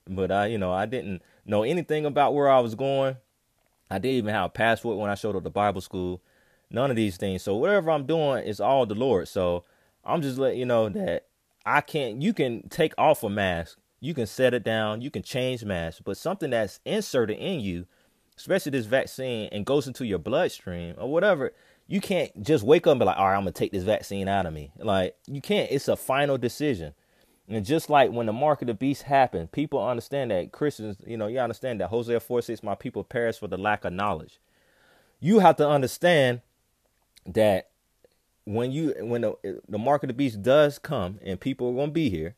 But, I, you know, I didn't know anything about where I was going. I didn't even have a passport when I showed up to Bible school. None of these things. So whatever I'm doing is all the Lord. So I'm just letting you know that I can't. You can take off a mask. You can set it down. You can change masks. But something that's inserted in you, especially this vaccine and goes into your bloodstream or whatever, you can't just wake up and be like, all right, I'm gonna take this vaccine out of me. Like you can't. It's a final decision. And just like when the mark of the beast happened, people understand that Christians, you know, you understand that Hosea 4:6, my people perish for the lack of knowledge. You have to understand that when you when the, the mark of the beast does come and people are going to be here,